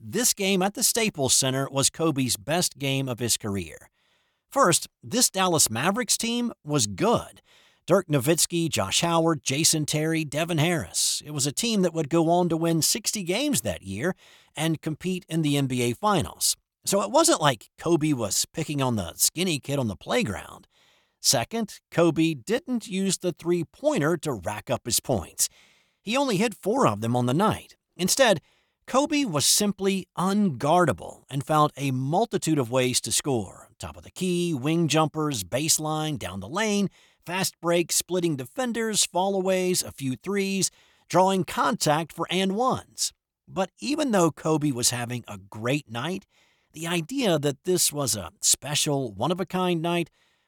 this game at the Staples Center was Kobe's best game of his career. First, this Dallas Mavericks team was good. Dirk Nowitzki, Josh Howard, Jason Terry, Devin Harris. It was a team that would go on to win 60 games that year and compete in the NBA Finals. So it wasn't like Kobe was picking on the skinny kid on the playground. Second, Kobe didn't use the three pointer to rack up his points. He only hit four of them on the night. Instead, Kobe was simply unguardable and found a multitude of ways to score. Top of the key, wing jumpers, baseline down the lane, fast break, splitting defenders, fallaways, a few threes, drawing contact for and ones. But even though Kobe was having a great night, the idea that this was a special one of a kind night